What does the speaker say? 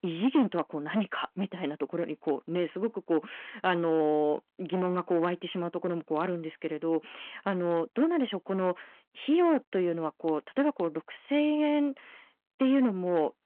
異次元とはこう何かみたいなところにこうねすごくこうあの疑問がこう湧いてしまうところもこうあるんですけれどあのどうなんでしょうこの費用というのはこう例えばこう6,000円っていうのも